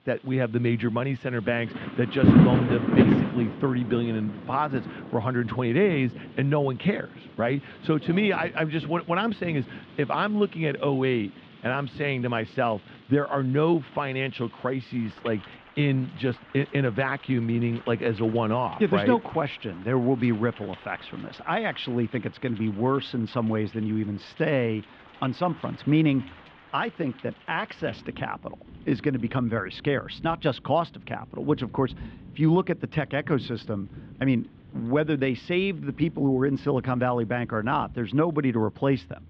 that we have the major money center banks that just loaned them basically thirty billion in deposits for 120 days, and no one cares, right? So to me, I, I'm just what, what I'm saying is if I'm Looking at 08, and I'm saying to myself, there are no financial crises like in just in a vacuum, meaning like as a one off. Yeah, there's right? no question there will be ripple effects from this. I actually think it's going to be worse in some ways than you even stay on some fronts, meaning I think that access to capital is going to become very scarce, not just cost of capital, which, of course, if you look at the tech ecosystem, I mean, whether they saved the people who were in Silicon Valley Bank or not, there's nobody to replace them.